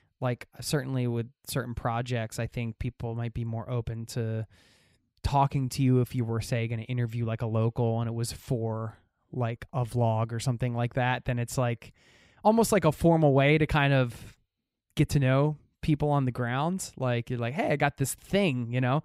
like, certainly with certain projects, I think people might be more open to. Talking to you, if you were, say, going to interview like a local and it was for like a vlog or something like that, then it's like almost like a formal way to kind of get to know people on the ground. Like you're like, hey, I got this thing, you know,